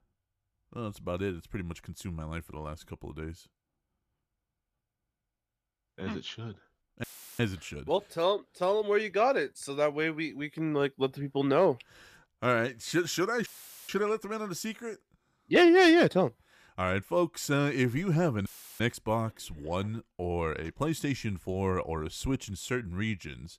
uh, well, that's about it. It's pretty much consumed my life for the last couple of days. Well, As it should. it should. As it should. Well, tell, tell them where you got it, so that way we, we can, like, let the people know. All right, should, should I, should I let them in on a secret? Yeah, yeah, yeah, tell them. All right, folks. Uh, if you have an Xbox One or a PlayStation Four or a Switch in certain regions,